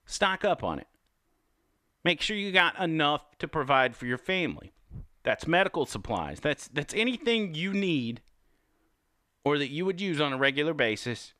stock up on it make sure you got enough to provide for your family that's medical supplies that's, that's anything you need or that you would use on a regular basis